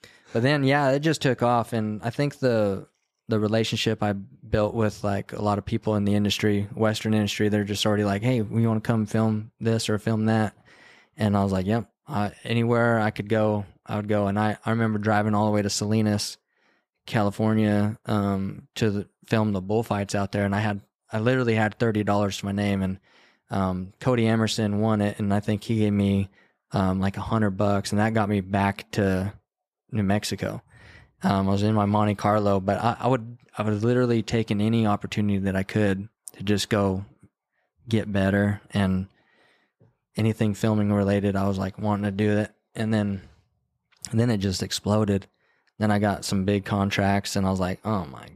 but then yeah it just took off and i think the the relationship I built with like a lot of people in the industry, Western industry, they're just already like, Hey, we want to come film this or film that. And I was like, yep. I, anywhere I could go, I would go. And I, I remember driving all the way to Salinas, California, um, to the, film the bullfights out there. And I had, I literally had $30 to my name and um, Cody Emerson won it. And I think he gave me um, like a hundred bucks and that got me back to New Mexico. Um, I was in my Monte Carlo, but I would—I would I was literally take any opportunity that I could to just go get better. And anything filming related, I was like wanting to do it. And then, and then it just exploded. Then I got some big contracts, and I was like, "Oh my